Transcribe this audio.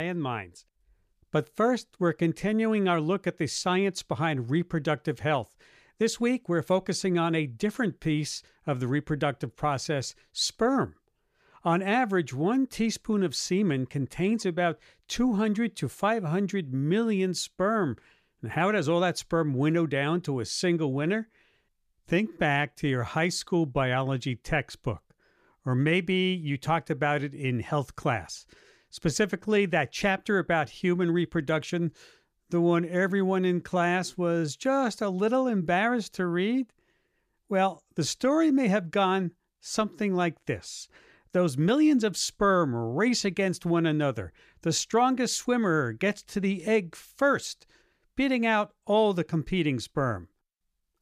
but first we're continuing our look at the science behind reproductive health this week we're focusing on a different piece of the reproductive process sperm on average, one teaspoon of semen contains about 200 to 500 million sperm. And how does all that sperm window down to a single winner? Think back to your high school biology textbook. Or maybe you talked about it in health class. Specifically, that chapter about human reproduction, the one everyone in class was just a little embarrassed to read. Well, the story may have gone something like this. Those millions of sperm race against one another. The strongest swimmer gets to the egg first, beating out all the competing sperm.